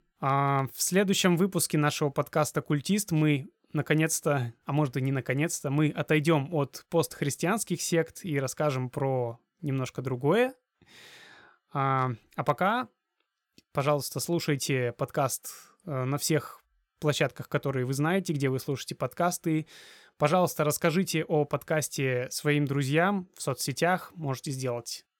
А в следующем выпуске нашего подкаста ⁇ Культист ⁇ мы, наконец-то, а может и не наконец-то, мы отойдем от постхристианских сект и расскажем про немножко другое. А пока, пожалуйста, слушайте подкаст на всех площадках, которые вы знаете, где вы слушаете подкасты. Пожалуйста, расскажите о подкасте своим друзьям в соцсетях. Можете сделать